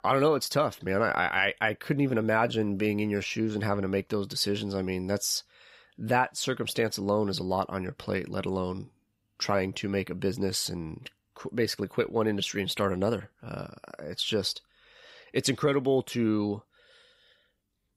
i don't know it's tough man I, I, I couldn't even imagine being in your shoes and having to make those decisions i mean that's that circumstance alone is a lot on your plate let alone trying to make a business and qu- basically quit one industry and start another uh, it's just it's incredible to